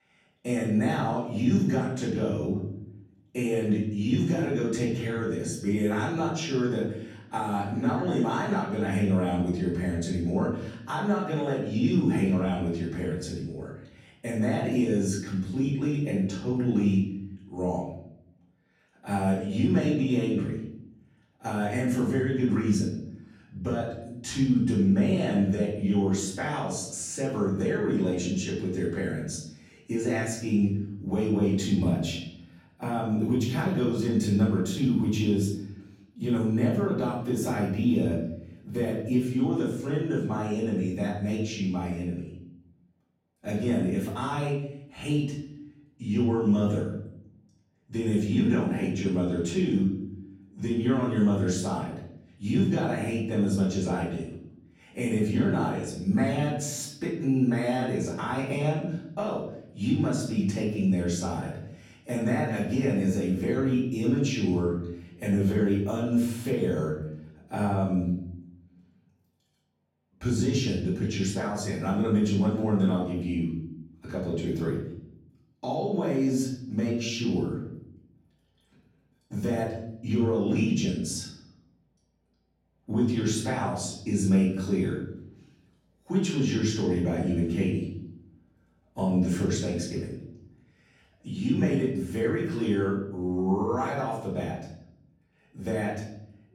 and now you've got to go. And you've got to go take care of this. And I'm not sure that uh, not only am I not going to hang around with your parents anymore, I'm not going to let you hang around with your parents anymore. And that is completely and totally wrong. Uh, you may be angry, uh, and for very good reason, but to demand that your spouse sever their relationship with their parents is asking way, way too much. Um, which kind of goes into number two, which is, you know, never adopt this idea that if you're the friend of my enemy, that makes you my enemy. Again, if I hate your mother, then if you don't hate your mother too, then you're on your mother's side. You've got to hate them as much as I do. And if you're not as mad, spitting mad as I am, oh, you must be taking their side. And that, again, is a very immature and a very unfair um, position to put your spouse in. And I'm going to mention one more and then I'll give you a couple of two or three. Always make sure that your allegiance. With your spouse is made clear. Which was your story about you and Katie on the first Thanksgiving? You made it very clear right off the bat that